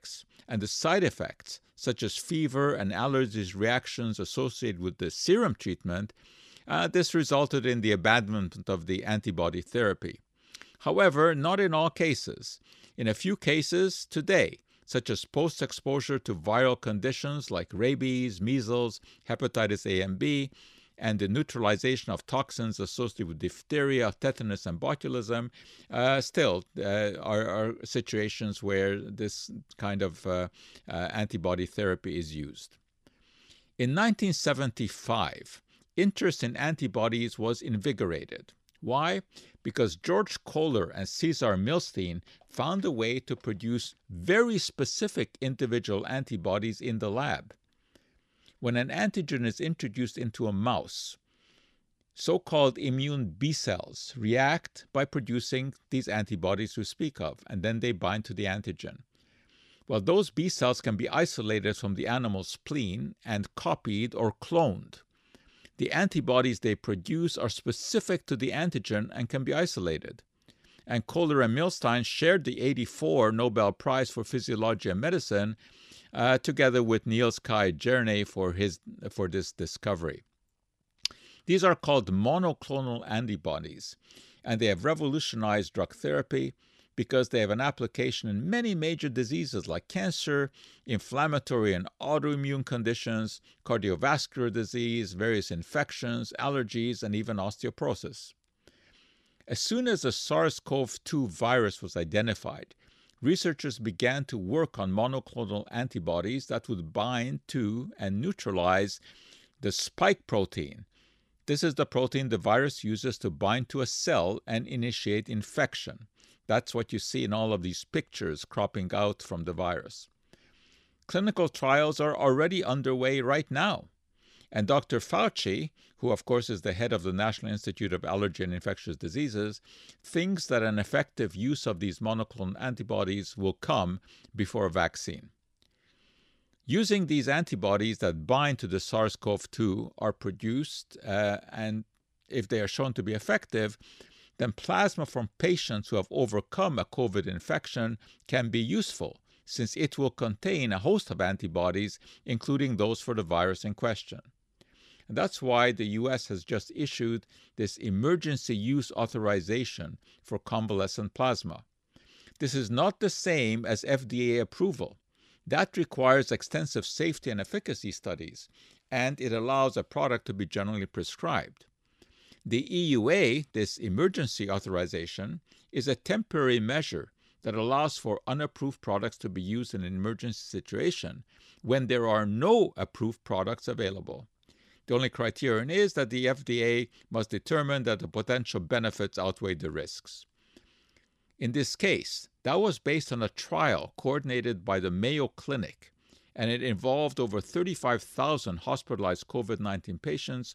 and the side effects, such as fever and allergies reactions associated with the serum treatment, uh, this resulted in the abandonment of the antibody therapy. However, not in all cases. In a few cases, today, such as post exposure to viral conditions like rabies, measles, hepatitis A and B, and the neutralization of toxins associated with diphtheria, tetanus, and botulism, uh, still uh, are, are situations where this kind of uh, uh, antibody therapy is used. In 1975, interest in antibodies was invigorated. Why? Because George Kohler and Cesar Milstein found a way to produce very specific individual antibodies in the lab. When an antigen is introduced into a mouse, so called immune B cells react by producing these antibodies we speak of, and then they bind to the antigen. Well, those B cells can be isolated from the animal's spleen and copied or cloned the antibodies they produce are specific to the antigen and can be isolated. And Kohler and Milstein shared the 84 Nobel Prize for Physiology and Medicine uh, together with Niels-Kai for his for this discovery. These are called monoclonal antibodies and they have revolutionized drug therapy because they have an application in many major diseases like cancer, inflammatory and autoimmune conditions, cardiovascular disease, various infections, allergies, and even osteoporosis. As soon as the SARS CoV 2 virus was identified, researchers began to work on monoclonal antibodies that would bind to and neutralize the spike protein. This is the protein the virus uses to bind to a cell and initiate infection that's what you see in all of these pictures cropping out from the virus. clinical trials are already underway right now. and dr. fauci, who, of course, is the head of the national institute of allergy and infectious diseases, thinks that an effective use of these monoclonal antibodies will come before a vaccine. using these antibodies that bind to the sars-cov-2 are produced, uh, and if they are shown to be effective, then, plasma from patients who have overcome a COVID infection can be useful, since it will contain a host of antibodies, including those for the virus in question. And that's why the US has just issued this emergency use authorization for convalescent plasma. This is not the same as FDA approval, that requires extensive safety and efficacy studies, and it allows a product to be generally prescribed. The EUA, this emergency authorization, is a temporary measure that allows for unapproved products to be used in an emergency situation when there are no approved products available. The only criterion is that the FDA must determine that the potential benefits outweigh the risks. In this case, that was based on a trial coordinated by the Mayo Clinic. And it involved over 35,000 hospitalized COVID 19 patients